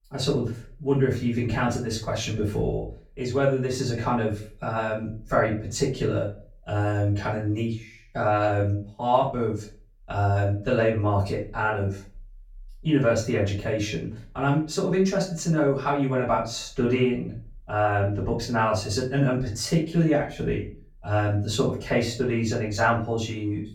I sort of wonder if you've encountered this question before, is whether this is a kind of um, very particular um, kind of niche um, part of um, the labour market and of university education, and I'm sort of interested to know how you went about studying um, the book's analysis and, and particularly, actually, um, the sort of case studies and examples you used